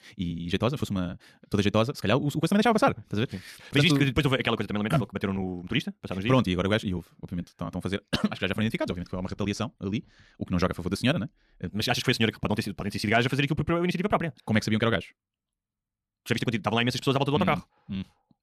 e, e jeitosa, fosse uma toda jeitosa, se calhar o, o, o coisa também deixava passar, estás a ver? Sim, Portanto, mas visto que depois houve aquela coisa também lamentável que bateram no motorista, passado uns dias, Pronto, e agora o gajo, e houve, obviamente, estão a fazer, acho que já, já foram identificados, obviamente que foi uma retaliação ali, o que não joga a favor da senhora, não é? Mas achas que foi a senhora que? Podem ter sido, pode sido gajos a fazer aquilo por, por a iniciativa própria. Como é que sabiam que era o gajo? Tu já viste a quantidade? De, estavam lá imensas pessoas à volta do autocarro. Hum,